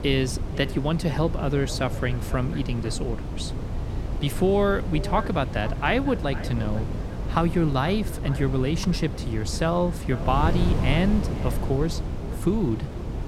is that you want to help others suffering from eating disorders. Before we talk about that, I would like to know how your life and your relationship to yourself, your body, and of course, food